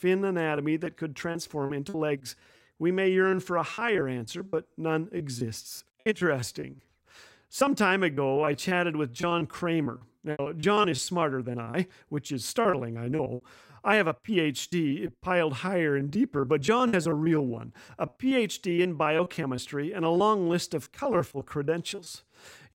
anatomy that could transform into legs. We may yearn for a higher answer, but none exists. Interesting. Some time ago, I chatted with John Kramer. Now, John is smarter than I, which is startling, I know. I have a PhD piled higher and deeper, but John has a real one a PhD in biochemistry and a long list of colorful credentials.